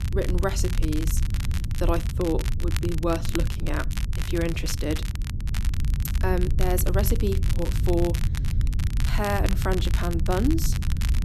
written recipes that I thought would be worth looking at, if you're interested, um, there's a recipe for pear and frangipan buns